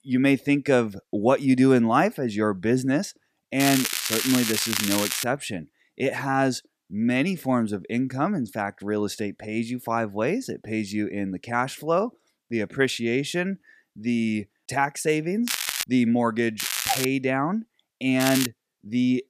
you may think of what you do in life as your business and certainly this is no exception it has Many forms of income. In fact, real estate pays you five ways. It pays you in the cash flow, the appreciation, the tax savings, the mortgage pay down, and the